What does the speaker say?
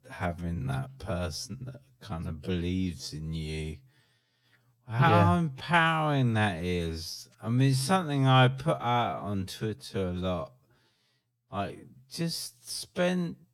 having that person that kind of believes in you, how yeah. empowering that is. I mean, it's something I put out on Twitter a lot like, just spend